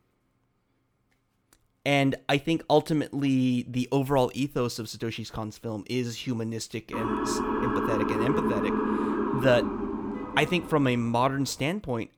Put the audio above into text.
and I think ultimately the overall ethos of Satoshi's Khan's film is humanistic and empathetic and empathetic that i think from a modern standpoint